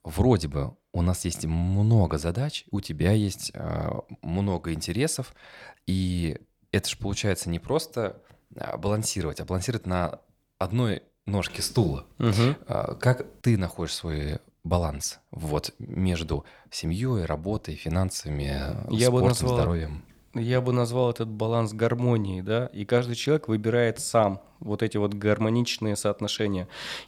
вроде бы у нас есть много задач, у тебя есть много интересов, и это же получается не просто балансировать, а балансировать на одной ножке стула. Угу. Как ты находишь свой баланс вот, между семьей, работой, финансами, Я спортом, бы назвал... здоровьем? я бы назвал этот баланс гармонии, да, и каждый человек выбирает сам вот эти вот гармоничные соотношения.